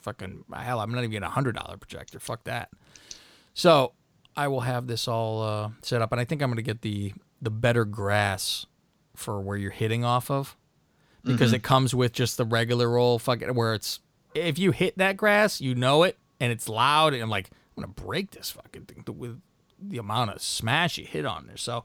fucking, hell, I'm not even getting a hundred dollar projector. Fuck that. So I will have this all uh, set up. And I think I'm going to get the the better grass for where you're hitting off of. Because mm-hmm. it comes with just the regular old fucking, where it's, if you hit that grass, you know it and it's loud and I'm like, I'm gonna break this fucking thing with the amount of smash smashy hit on there. So